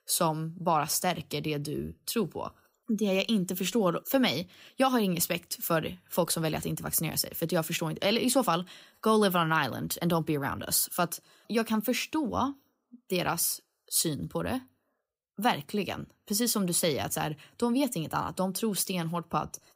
som bara stärker det du tror på. Det jag inte förstår för mig. Jag har ingen respekt för folk som väljer att inte vaccinera sig. För att jag förstår inte. Eller i så fall, go live on an island and don't be around us. För att jag kan förstå deras syn på det. Verkligen. Precis som du säger, så här, de vet inget annat. De tror stenhårt på att